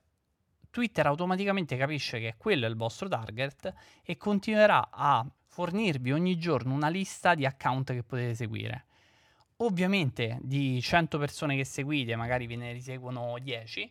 twitter automaticamente capisce che quello è il vostro target e continuerà a fornirvi ogni giorno una lista di account che potete seguire ovviamente di 100 persone che seguite magari ve ne riseguono 10